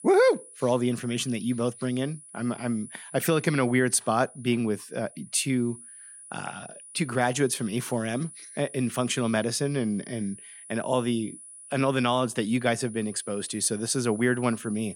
Woohoo for all the information that you both bring in. I'm I'm I feel like I'm in a weird spot being with uh, two. Uh, Two graduates from A4M in functional medicine and and, and, all the, and all the knowledge that you guys have been exposed to. So, this is a weird one for me